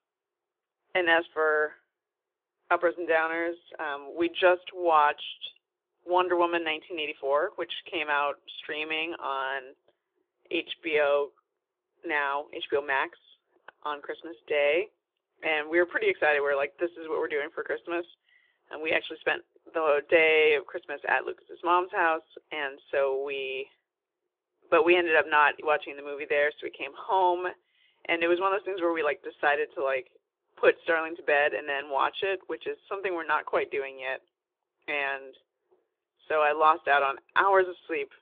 and as for uppers and downers um, we just watched wonder woman 1984 which came out streaming on hbo now hbo max on christmas day and we were pretty excited we were like this is what we're doing for christmas and we actually spent the whole day of Christmas at Lucas's mom's house. And so we, but we ended up not watching the movie there. So we came home. And it was one of those things where we like decided to like put Starling to bed and then watch it, which is something we're not quite doing yet. And so I lost out on hours of sleep